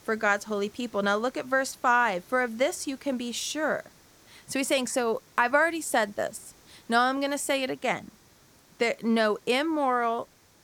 for God's holy people. Now look at verse five. For of this you can be sure. So he's saying, So I've already said this. Now I'm going to say it again. That no immoral,